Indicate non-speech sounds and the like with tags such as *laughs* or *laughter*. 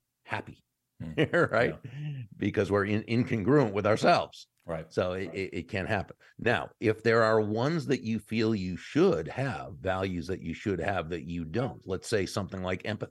happy, hmm. *laughs* right? Yeah. Because we're in, incongruent with ourselves, right? So it, right. It, it can't happen. Now, if there are ones that you feel you should have values that you should have that you don't, let's say something like